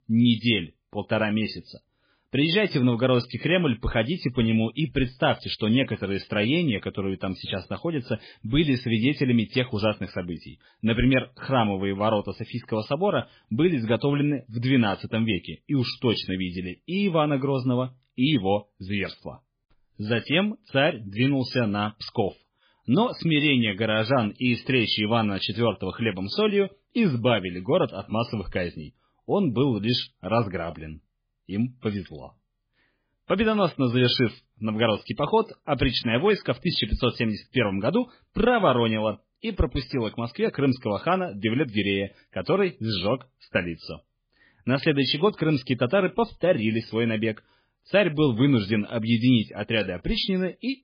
недель, полтора месяца. Приезжайте в Новгородский Кремль, походите по нему и представьте, что некоторые строения, которые там сейчас находятся, были свидетелями тех ужасных событий. Например, храмовые ворота Софийского собора были изготовлены в 12 веке и уж точно видели и Ивана Грозного, и его зверства. Затем царь двинулся на Псков, но смирение горожан и встречи Ивана IV хлебом солью избавили город от массовых казней. Он был лишь разграблен. Им повезло. Победоносно завершив новгородский поход, опричное войско в 1571 году проворонило и пропустило к Москве крымского хана Девлет Гирея, который сжег столицу. На следующий год крымские татары повторили свой набег. Царь был вынужден объединить отряды опричнины и